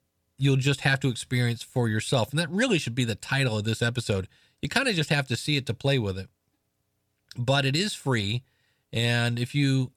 you'll just have to experience for yourself and that really should be the title of this episode you kind of just have to see it to play with it but it is free and if you